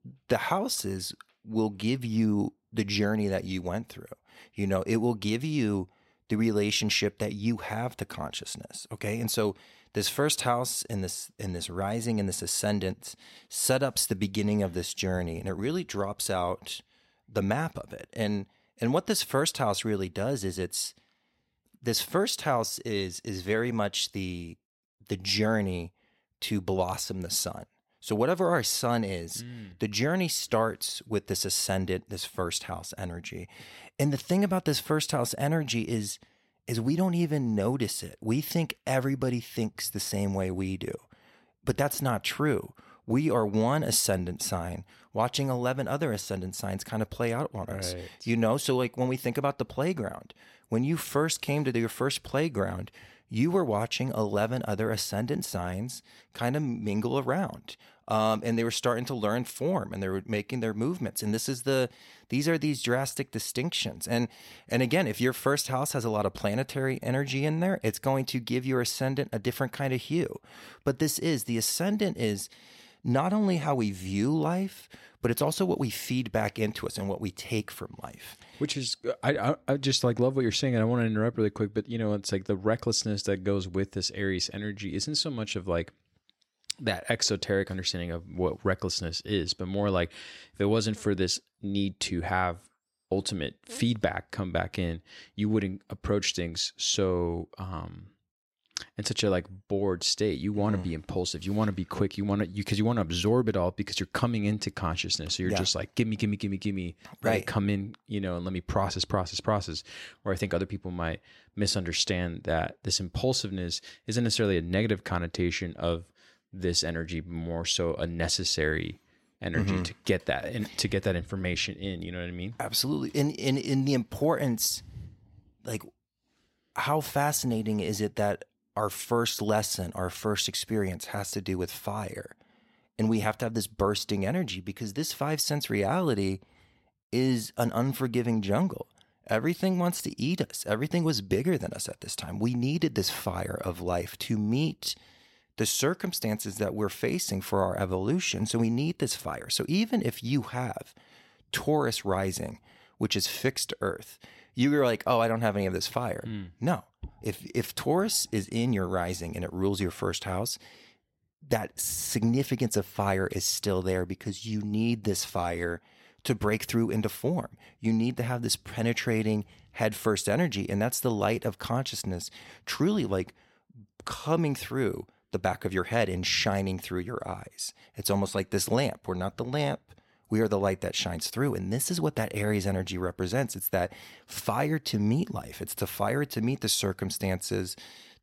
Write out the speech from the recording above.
the houses will give you the journey that you went through you know it will give you the relationship that you have to consciousness okay and so this first house in this in this rising in this ascendant setups the beginning of this journey and it really drops out the map of it and and what this first house really does is it's this first house is is very much the the journey to blossom the sun so whatever our sun is mm. the journey starts with this ascendant this first house energy and the thing about this first house energy is is we don't even notice it we think everybody thinks the same way we do but that's not true we are one ascendant sign watching 11 other ascendant signs kind of play out on right. us. You know, so like when we think about the playground, when you first came to your first playground, you were watching 11 other ascendant signs kind of mingle around. Um, and they were starting to learn form and they were making their movements. And this is the, these are these drastic distinctions. And, and again, if your first house has a lot of planetary energy in there, it's going to give your ascendant a different kind of hue. But this is the ascendant is, not only how we view life but it's also what we feed back into us and what we take from life which is I, I just like love what you're saying and i want to interrupt really quick but you know it's like the recklessness that goes with this aries energy isn't so much of like that exoteric understanding of what recklessness is but more like if it wasn't for this need to have ultimate feedback come back in you wouldn't approach things so um in such a like bored state you want to mm-hmm. be impulsive you want to be quick you want to because you, you want to absorb it all because you're coming into consciousness so you're yeah. just like give me give me give me give me. right come in you know and let me process process process or i think other people might misunderstand that this impulsiveness isn't necessarily a negative connotation of this energy but more so a necessary energy mm-hmm. to get that and to get that information in you know what i mean absolutely in in, in the importance like how fascinating is it that our first lesson, our first experience has to do with fire. And we have to have this bursting energy because this five sense reality is an unforgiving jungle. Everything wants to eat us, everything was bigger than us at this time. We needed this fire of life to meet the circumstances that we're facing for our evolution. So we need this fire. So even if you have Taurus rising, which is fixed earth, You were like, oh, I don't have any of this fire. Mm. No. If if Taurus is in your rising and it rules your first house, that significance of fire is still there because you need this fire to break through into form. You need to have this penetrating head first energy. And that's the light of consciousness truly like coming through the back of your head and shining through your eyes. It's almost like this lamp. We're not the lamp. We are the light that shines through. And this is what that Aries energy represents. It's that fire to meet life, it's the fire to meet the circumstances